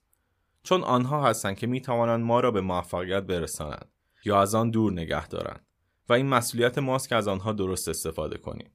چون آنها هستند که می ما را به موفقیت برسانند یا از آن دور نگه دارند و این مسئولیت ماست که از آنها درست استفاده کنیم.